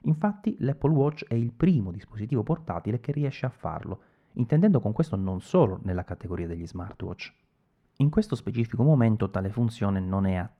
Infatti l'Apple Watch è il primo dispositivo portatile che riesce a farlo, intendendo con questo non solo nella categoria degli smartwatch. In questo specifico momento tale funzione non è